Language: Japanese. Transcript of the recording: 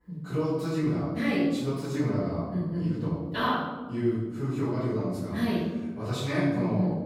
黒辻村、はい、白辻村がいるという風評があるようなんですが、はい、私ねこの